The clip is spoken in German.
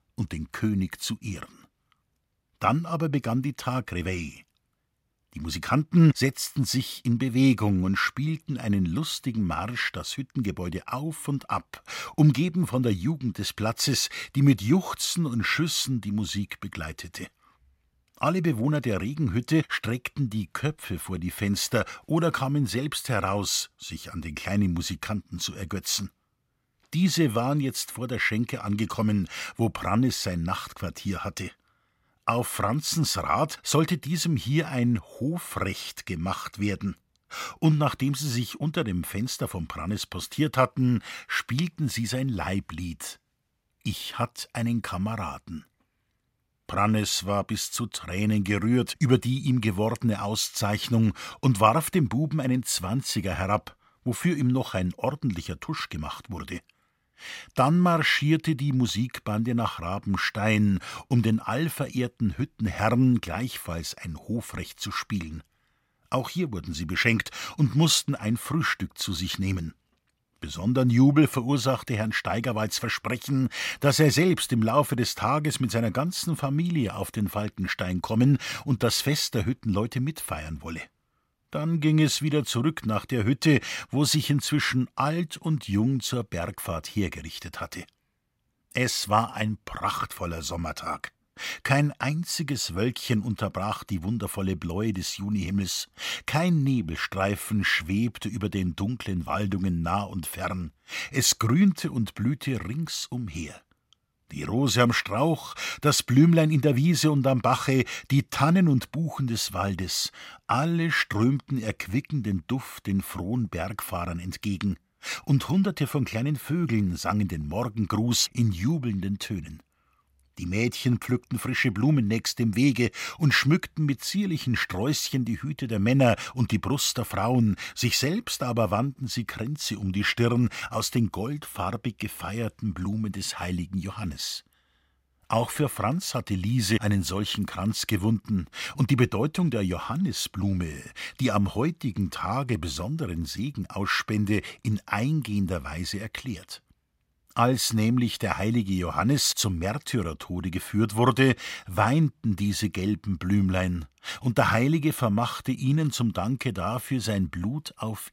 und den König zu ehren. Dann aber begann die Tagreveille. Die Musikanten setzten sich in Bewegung und spielten einen lustigen Marsch das Hüttengebäude auf und ab, umgeben von der Jugend des Platzes, die mit Juchzen und Schüssen die Musik begleitete. Alle Bewohner der Regenhütte streckten die Köpfe vor die Fenster oder kamen selbst heraus, sich an den kleinen Musikanten zu ergötzen. Diese waren jetzt vor der Schenke angekommen, wo Prannes sein Nachtquartier hatte. Auf Franzens Rat sollte diesem hier ein Hofrecht gemacht werden. Und nachdem sie sich unter dem Fenster von Prannes postiert hatten, spielten sie sein Leiblied: Ich hat einen Kameraden. Brannes war bis zu Tränen gerührt über die ihm gewordene Auszeichnung und warf dem Buben einen Zwanziger herab, wofür ihm noch ein ordentlicher Tusch gemacht wurde. Dann marschierte die Musikbande nach Rabenstein, um den allverehrten Hüttenherren gleichfalls ein Hofrecht zu spielen. Auch hier wurden sie beschenkt und mußten ein Frühstück zu sich nehmen. Besondern Jubel verursachte Herrn Steigerwalds Versprechen, dass er selbst im Laufe des Tages mit seiner ganzen Familie auf den Falkenstein kommen und das Fest der Hüttenleute mitfeiern wolle. Dann ging es wieder zurück nach der Hütte, wo sich inzwischen Alt und Jung zur Bergfahrt hergerichtet hatte. Es war ein prachtvoller Sommertag. Kein einziges Wölkchen unterbrach die wundervolle Bläue des Junihimmels. Kein Nebelstreifen schwebte über den dunklen Waldungen nah und fern. Es grünte und blühte ringsumher. Die Rose am Strauch, das Blümlein in der Wiese und am Bache, die Tannen und Buchen des Waldes, alle strömten erquickenden Duft den frohen Bergfahrern entgegen. Und Hunderte von kleinen Vögeln sangen den Morgengruß in jubelnden Tönen. Die Mädchen pflückten frische Blumen nächst dem Wege und schmückten mit zierlichen Sträußchen die Hüte der Männer und die Brust der Frauen, sich selbst aber wandten sie Kränze um die Stirn aus den goldfarbig gefeierten Blumen des heiligen Johannes. Auch für Franz hatte Lise einen solchen Kranz gewunden und die Bedeutung der Johannesblume, die am heutigen Tage besonderen Segen ausspende, in eingehender Weise erklärt. Als nämlich der heilige Johannes zum Märtyrertode geführt wurde, weinten diese gelben Blümlein, und der Heilige vermachte ihnen zum Danke dafür sein Blut auf